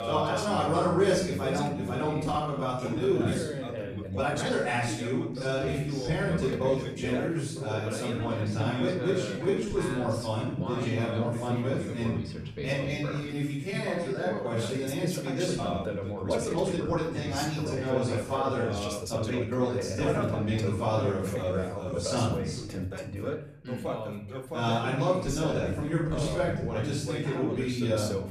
So I don't know. I run a risk if I don't if I don't talk about the news. But I'd rather ask you uh, if you've parented both genders uh, at some point in time. Which which was more fun? Did you have more fun with? And, and and if you can't answer that question, then answer me this one: What's the most important thing I need to know as a father of a baby girl that's different than being the father of of, of sons? Uh, I'd love to know that from your perspective. I just think it would be. Um,